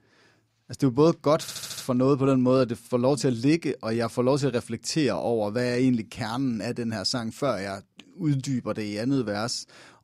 Altså, det er jo både godt for noget på den måde, at det får lov til at ligge, og jeg får lov til at reflektere over, hvad er egentlig kernen af den her sang, før jeg uddyber det i andet vers.